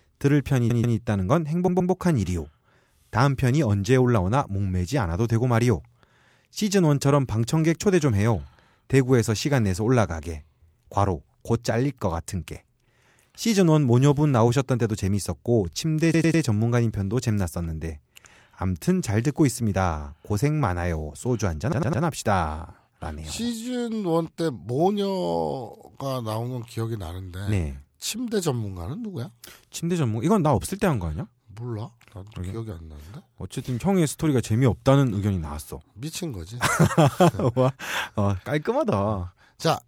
들을 편이 있다는 건 행복한 일이오. 다음 편이 언제 올라오나 목매지 않아도 되고 말이오. 시즌 1처럼 방청객 초대 좀 해요. 대구에서 시간 내서 올라가게. 과로 곧 잘릴 거 같은 게. 시즌원 모녀분 나오셨던 때도 재미있었고, 침대 전문가님 편도 잼났었는데, 암튼 잘 듣고 있습니다. 고생 많아요. 소주 한잔 합시다. 라네요. 시즌원때 모녀가 나오면 기억이 나는데, 네. 침대 전문가는 누구야? 침대 전문 이건 나 없을 때한거 아니야? 몰라. 나 그러니까. 기억이 안 나는데? 어쨌든 형의 스토리가 재미없다는 그... 의견이 나왔어. 미친 거지. 네. 와, 깔끔하다. 자,